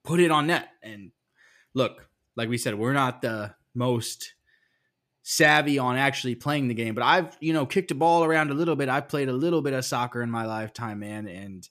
put it on net. And look, like we said, we're not the most savvy on actually playing the game, but I've, you know, kicked a ball around a little bit. I've played a little bit of soccer in my lifetime, man, and